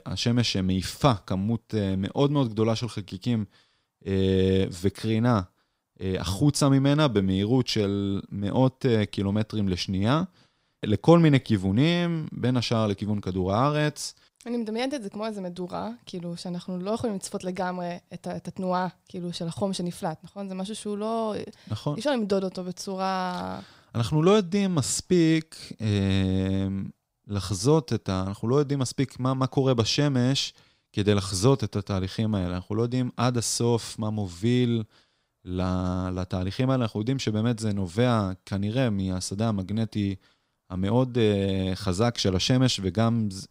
השמש מעיפה, כמות מאוד מאוד גדולה של חקיקים וקרינה החוצה ממנה, במהירות של מאות קילומטרים לשנייה, לכל מיני כיוונים, בין השאר לכיוון כדור הארץ. אני מדמיינת את זה כמו איזו מדורה, כאילו שאנחנו לא יכולים לצפות לגמרי את, ה- את התנועה, כאילו, של החום שנפלט, נכון? זה משהו שהוא לא... נכון. אי אפשר למדוד אותו בצורה... אנחנו לא יודעים מספיק אה, לחזות את ה... אנחנו לא יודעים מספיק מה-, מה קורה בשמש כדי לחזות את התהליכים האלה. אנחנו לא יודעים עד הסוף מה מוביל לתהליכים האלה. אנחנו יודעים שבאמת זה נובע כנראה מהשדה המגנטי. המאוד חזק של השמש, וגם